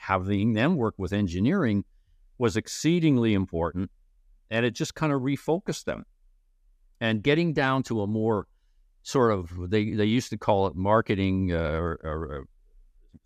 having them work with engineering was exceedingly important. And it just kind of refocused them. And getting down to a more sort of, they, they used to call it marketing uh, or, or